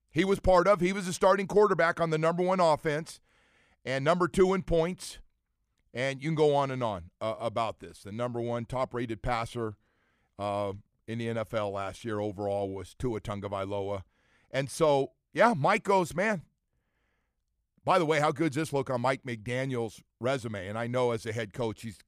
he was part of he was a starting quarterback on the number one offense and number two in points and you can go on and on uh, about this. The number one top rated passer uh, in the NFL last year overall was Tua Tungavailoa. And so, yeah, Mike goes, man, by the way, how good does this look on Mike McDaniel's resume? And I know as a head coach, he's